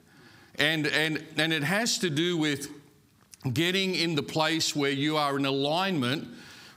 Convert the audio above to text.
and, and, and it has to do with getting in the place where you are in alignment